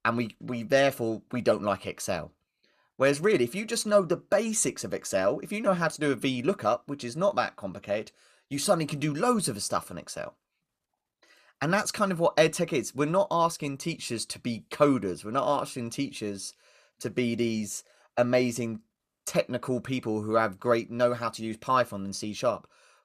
And we, we therefore, we don't like Excel. Whereas really, if you just know the basics of Excel, if you know how to do a V lookup, which is not that complicated, you suddenly can do loads of stuff in Excel. And that's kind of what EdTech is. We're not asking teachers to be coders. We're not asking teachers to be these, amazing technical people who have great know-how to use Python and C sharp